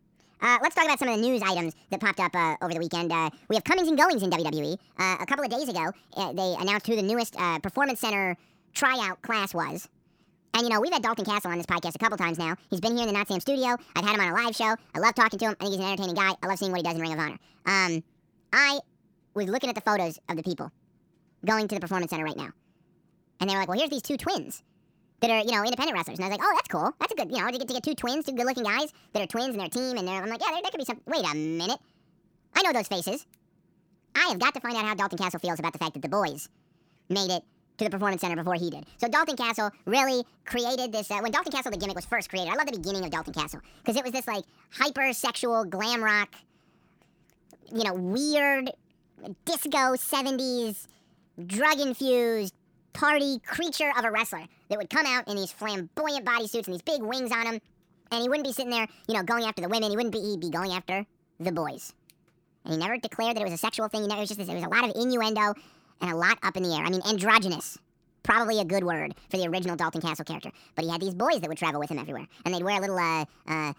let's talk about some of the news items. That popped up uh, over the weekend. Uh, we have comings and goings in WWE. Uh, a couple of days ago, uh, they announced who the newest uh, Performance Center tryout class was. And, you know, we've had Dalton Castle on this podcast a couple times now. He's been here in the Not Sam studio. I've had him on a live show. I love talking to him. I think he's an entertaining guy. I love seeing what he does in Ring of Honor. Um, I was looking at the photos of the people going to the performance center right now. And they were like, "Well, here's these two twins that are, you know, independent wrestlers." And I was like, "Oh, that's cool. That's a good, you know, to get to get two twins, two good-looking guys that are twins and they're a team and I'm like, "Yeah, there there could be some wait a minute. I know those faces. I have got to find out how Dalton Castle feels about the fact that the boys made it to the performance center before he did. So Dalton Castle really Created this uh, when Dalton Castle the gimmick was first created. I love the beginning of Dalton Castle because it was this like hyper sexual, glam rock, you know, weird disco 70s drug infused party creature of a wrestler that would come out in these flamboyant bodysuits and these big wings on him, and he wouldn't be sitting there you know going after the women he wouldn't be he'd be going after the boys and he never declared that it was a sexual thing you know it was just this it was a lot of innuendo and a lot up in the air i mean androgynous probably a good word for the original dalton castle character but he had these boys that would travel with him everywhere and they'd wear little uh, uh